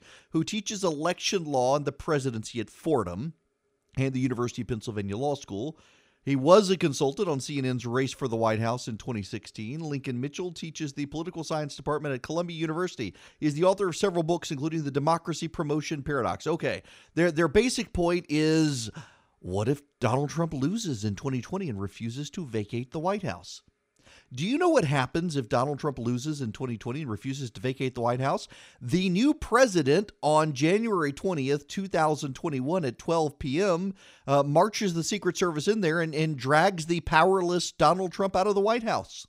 who teaches election law and the presidency at Fordham and the University of Pennsylvania Law School. He was a consultant on CNN's race for the White House in 2016. Lincoln Mitchell teaches the political science department at Columbia University. He is the author of several books, including The Democracy Promotion Paradox. Okay, their, their basic point is what if Donald Trump loses in 2020 and refuses to vacate the White House? do you know what happens if donald trump loses in 2020 and refuses to vacate the white house the new president on january 20th 2021 at 12 p.m uh, marches the secret service in there and, and drags the powerless donald trump out of the white house